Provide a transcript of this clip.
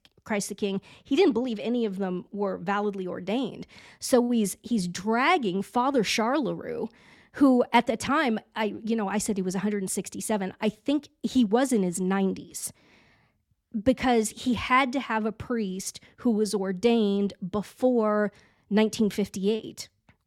Christ the King, he didn't believe any of them were validly ordained. So he's he's dragging Father Charleroux. Who at the time, I you know, I said he was 167. I think he was in his 90s because he had to have a priest who was ordained before 1958,